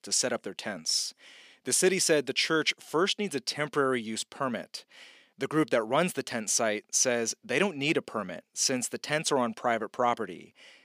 to set up their tents. The city said the church first needs a temporary use permit. The group that runs the tent site says they don't need a permit since the tents are on private property,